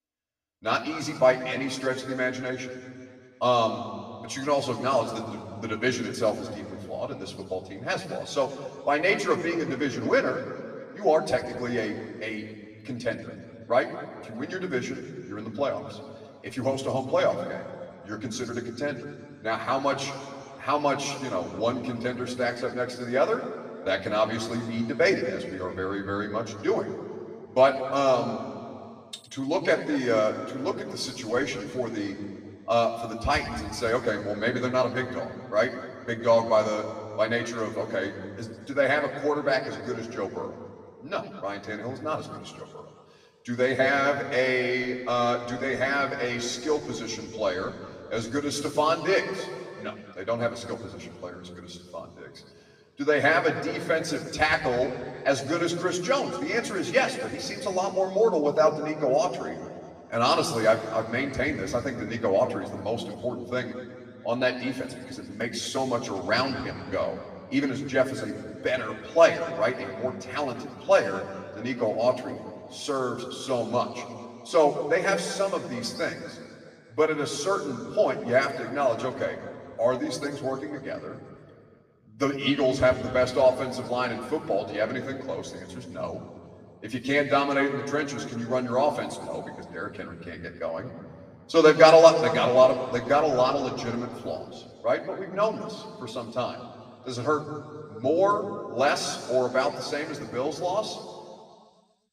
Not easy by any stretch of the imagination. Um, but you can also acknowledge that the, the division itself is deeply flawed, and this football team has flaws. So, by nature of being a division winner, you are technically a a contender, right? If you win your division, you're in the playoffs. If you host a home playoff game, you're considered a contender. Now, how much, how much, you know, one contender stacks up next to the other, that can obviously be debated, as we are very, very much doing. But um, to look at the uh, to look at the situation for the uh, for the Titans and say, okay, well, maybe they're not a big dog, right? Big dog by the by nature of, okay, is, do they have a quarterback as good as Joe Burrow? No, Ryan Tannehill is not as good as Joe Burrow. Do they have a uh, do they have a skill position player as good as Stefan Diggs? No, they don't have a skill position player as good as Stephon Diggs. Do they have a defensive tackle? As good as Chris Jones, the answer is yes. But he seems a lot more mortal without Denico Autry. And honestly, I've, I've maintained this. I think Denico Autry is the most important thing on that defense because it makes so much around him go. Even as Jeff is a better player, right, a more talented player, Denico Autry serves so much. So they have some of these things, but at a certain point, you have to acknowledge: okay, are these things working together? The Eagles have the best offensive line in football. Do you have anything close? The answer is no. If you can't dominate in the trenches, can you run your offense? No, because Derrick Henry can't get going. So they've got a lot, they got a lot of they've got a lot of legitimate flaws, right? But we've known this for some time. Does it hurt more, less, or about the same as the Bills loss?